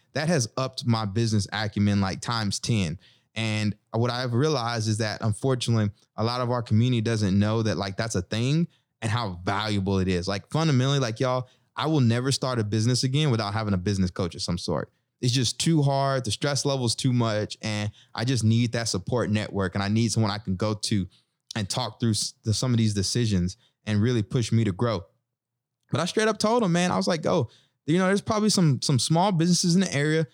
that has upped my business acumen like times 10. And what I have realized is that unfortunately, a lot of our community doesn't know that, like, that's a thing and how valuable it is. Like, fundamentally, like, y'all, I will never start a business again without having a business coach of some sort. It's just too hard. The stress level is too much. And I just need that support network and I need someone I can go to and talk through some of these decisions and really push me to grow. But I straight up told him, man, I was like, oh, you know there's probably some some small businesses in the area